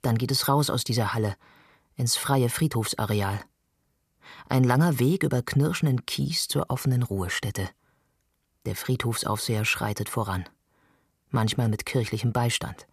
Dann geht es raus aus dieser Halle, ins freie Friedhofsareal. Ein langer Weg über knirschenden Kies zur offenen Ruhestätte. Der Friedhofsaufseher schreitet voran. Manchmal mit kirchlichem Beistand.